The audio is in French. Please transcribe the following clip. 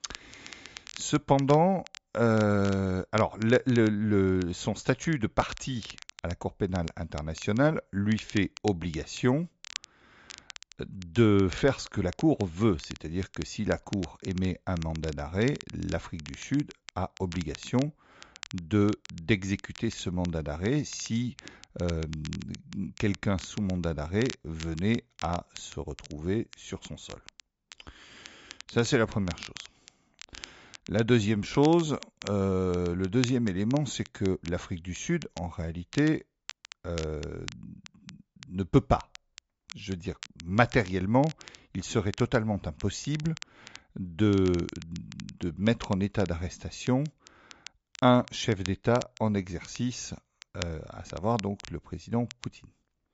Cependant, euh, alors, le, le, le, son statut de partie à la Cour pénale internationale lui fait obligation de faire ce que la Cour veut, c'est-à-dire que si la Cour émet un mandat d'arrêt, l'Afrique du Sud a obligation... De, d'exécuter ce mandat d'arrêt si euh, quelqu'un sous mandat d'arrêt venait à se retrouver sur son sol. Ça, c'est la première chose. La deuxième chose, euh, le deuxième élément, c'est que l'Afrique du Sud, en réalité, euh, ne peut pas, je veux dire, matériellement, il serait totalement impossible de, de mettre en état d'arrestation un chef d'État en exercice, euh, à savoir donc le président Poutine.